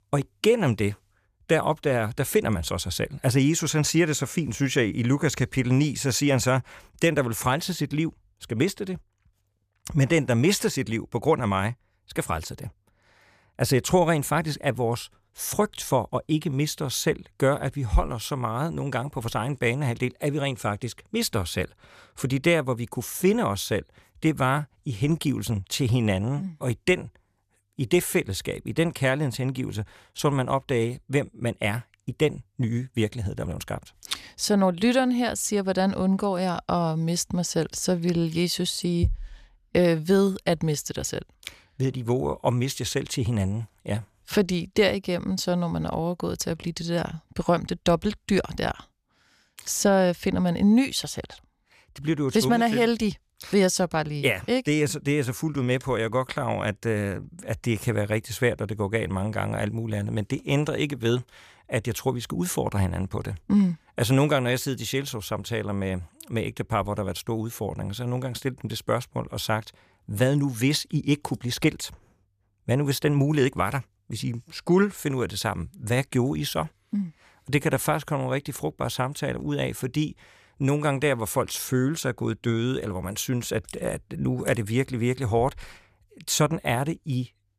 Og igennem det, der, op, der, der finder man så sig selv. Altså Jesus, han siger det så fint, synes jeg, i Lukas kapitel 9, så siger han så, den, der vil frelse sit liv, skal miste det, men den, der mister sit liv på grund af mig, skal frelse det. Altså jeg tror rent faktisk, at vores frygt for at ikke miste os selv, gør, at vi holder så meget nogle gange på vores egen bane, at vi rent faktisk mister os selv. Fordi der, hvor vi kunne finde os selv, det var i hengivelsen til hinanden, og i den i det fællesskab, i den kærlighedens indgivelse, så vil man opdage, hvem man er i den nye virkelighed, der bliver skabt. Så når lytteren her siger, hvordan undgår jeg at miste mig selv, så vil Jesus sige, øh, ved at miste dig selv. Ved at de og miste jer selv til hinanden, ja. Fordi derigennem, så når man er overgået til at blive det der berømte dobbeltdyr der, så finder man en ny sig selv. Det bliver du jo Hvis man er til. heldig. Det er så bare lige, ja, ikke? Det, er så, det er så fuldt ud med på. Jeg er godt klar over, at, øh, at det kan være rigtig svært, og det går galt mange gange og alt muligt andet, men det ændrer ikke ved, at jeg tror, at vi skal udfordre hinanden på det. Mm. Altså nogle gange, når jeg sidder i de samtaler med, med ægtepar, hvor der har været store udfordringer, så har jeg nogle gange stillet dem det spørgsmål og sagt, hvad nu hvis I ikke kunne blive skilt? Hvad nu hvis den mulighed ikke var der? Hvis I skulle finde ud af det sammen, hvad gjorde I så? Mm. Og det kan der faktisk komme nogle rigtig frugtbare samtaler ud af, fordi... Nogle gange der, hvor folks følelser er gået døde, eller hvor man synes, at, at nu er det virkelig, virkelig hårdt. Sådan er det i